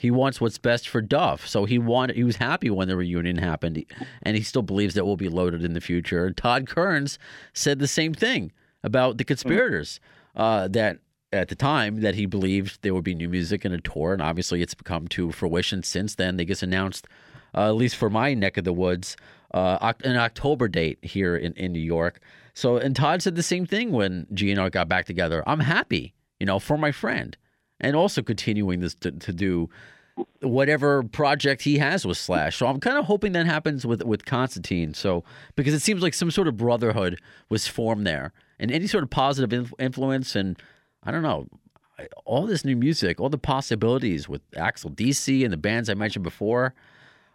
wants what's best for duff so he wanted, He was happy when the reunion happened and he still believes that will be loaded in the future And todd kearns said the same thing about the conspirators mm-hmm. uh, that at the time that he believed there would be new music and a tour and obviously it's come to fruition since then they just announced uh, at least for my neck of the woods uh, an october date here in, in new york so and todd said the same thing when g and got back together i'm happy you know for my friend and also continuing this to, to do whatever project he has with slash so i'm kind of hoping that happens with, with constantine so because it seems like some sort of brotherhood was formed there and any sort of positive inf- influence and i don't know all this new music all the possibilities with axel d.c and the bands i mentioned before